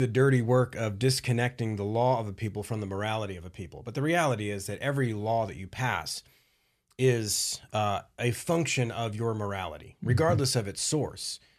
dirty work of disconnecting the law of a people from the morality of a people. But the reality is that every law that you pass is uh, a function of your morality, regardless mm-hmm. of its source. And of